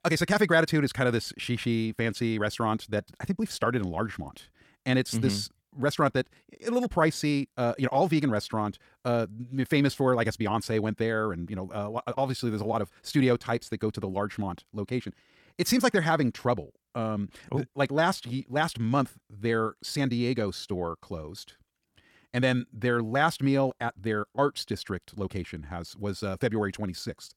Okay, so Cafe Gratitude is kind of this shishi fancy restaurant that I think we've started in largemont, and it's mm-hmm. this restaurant that a little pricey, uh, you know, all vegan restaurant. Uh, famous for I guess Beyonce went there, and you know, uh, obviously there's a lot of studio types that go to the large location. It seems like they're having trouble. Um, oh. th- like last ye- last month, their San Diego store closed. And then their last meal at their Arts District location has was uh, February twenty sixth.